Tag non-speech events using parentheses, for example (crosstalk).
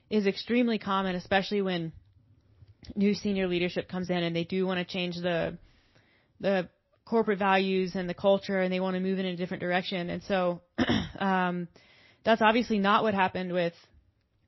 is extremely common, especially when new senior leadership comes in and they do want to change the the corporate values and the culture and they want to move in a different direction. And so (clears throat) um, that's obviously not what happened with